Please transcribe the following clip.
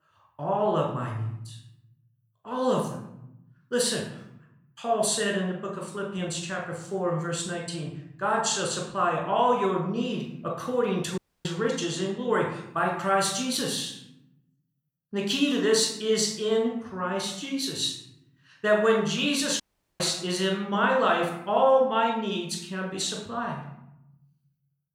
all of my needs. All of them. Listen, Paul said in the book of Philippians, chapter 4, and verse 19 God shall supply all your need according to his riches in glory by Christ Jesus. And the key to this is in Christ Jesus. That when Jesus Christ is in my life, all my needs can be supplied.